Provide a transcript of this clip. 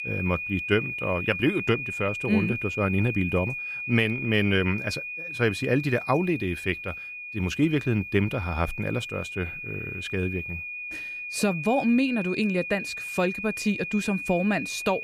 måtte blive dømt, og jeg blev jo dømt i første runde, du var så en inhabil dommer, men, men altså, så jeg vil sige, alle de der afledte effekter, det er måske i virkeligheden dem, der har haft den allerstørste skadevirkning. Så hvor mener du egentlig, at Dansk Folkeparti og du som formand står